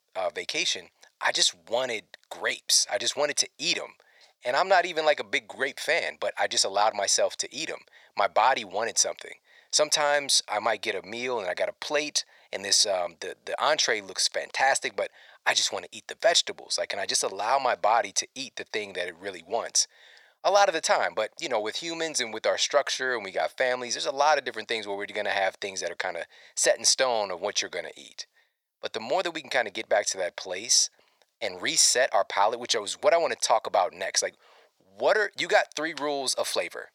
uh, vacation i just wanted grapes i just wanted to eat them and i'm not even like a big grape fan but i just allowed myself to eat them my body wanted something sometimes i might get a meal and i got a plate and this um, the the entree looks fantastic but I just want to eat the vegetables. Like, can I just allow my body to eat the thing that it really wants? A lot of the time, but you know, with humans and with our structure and we got families, there's a lot of different things where we're going to have things that are kind of set in stone of what you're going to eat. But the more that we can kind of get back to that place and reset our palate, which is what I want to talk about next. Like, what are you got three rules of flavor?